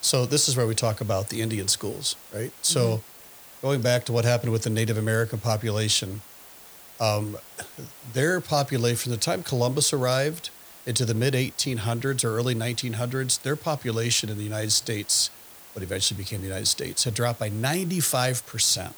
So this is where we talk about the Indian schools, right? So mm-hmm. going back to what happened with the Native American population. Um, their population, from the time Columbus arrived into the mid 1800s or early 1900s, their population in the United States, what eventually became the United States, had dropped by